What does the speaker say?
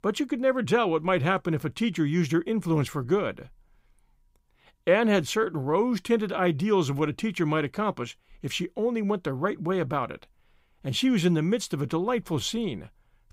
but you could never tell what might happen if a teacher used her influence for good Anne had certain rose-tinted ideals of what a teacher might accomplish if she only went the right way about it and she was in the midst of a delightful scene